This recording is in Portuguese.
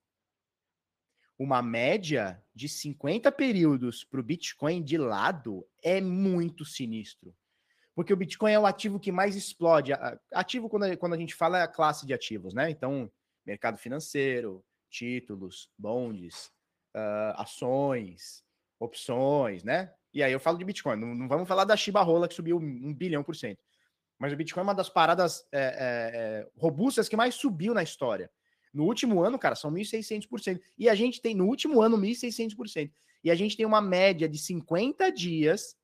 Uma média de 50 períodos pro Bitcoin de lado é muito sinistro. Porque o Bitcoin é o ativo que mais explode. Ativo, quando a gente fala, é a classe de ativos, né? Então, mercado financeiro, títulos, bondes, ações. Opções, né? E aí eu falo de Bitcoin. Não, não vamos falar da Shiba rola que subiu um bilhão por cento. Mas o Bitcoin é uma das paradas é, é, robustas que mais subiu na história. No último ano, cara, são 1.600%. E a gente tem, no último ano, 1.600%. E a gente tem uma média de 50 dias